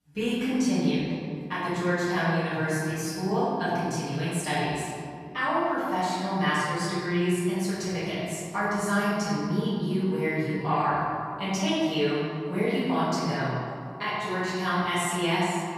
Be continued. At the Georgetown University School of Continuing Studies. Our professional master's degrees and certificates are designed to meet you where you are and take you where you want to go. At Georgetown SCS,